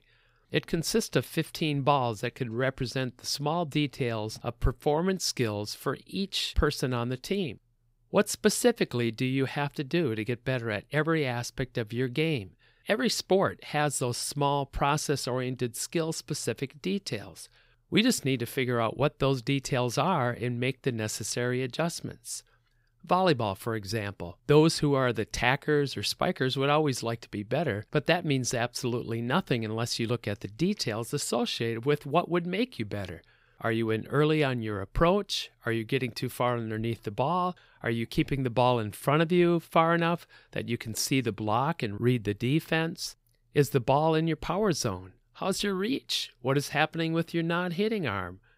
It consists of 15 balls that could represent the small details of performance skills for each person on the team. What specifically do you have to do to get better at every aspect of your game? Every sport has those small, process oriented, skill specific details. We just need to figure out what those details are and make the necessary adjustments. Volleyball, for example, those who are the tackers or spikers would always like to be better, but that means absolutely nothing unless you look at the details associated with what would make you better. Are you in early on your approach? Are you getting too far underneath the ball? Are you keeping the ball in front of you far enough that you can see the block and read the defense? Is the ball in your power zone? How's your reach? What is happening with your non hitting arm?